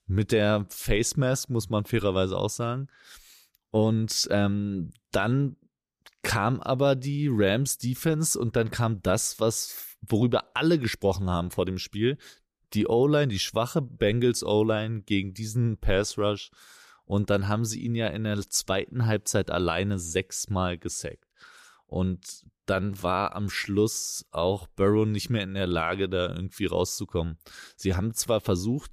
mit der Face Mask, muss man fairerweise auch sagen. Und ähm, dann kam aber die Rams-Defense und dann kam das, was worüber alle gesprochen haben vor dem Spiel Die O-line, die schwache Bengals-O-Line gegen diesen Pass-Rush. Und dann haben sie ihn ja in der zweiten Halbzeit alleine sechsmal gesackt. Und dann war am Schluss auch Burrow nicht mehr in der Lage, da irgendwie rauszukommen. Sie haben zwar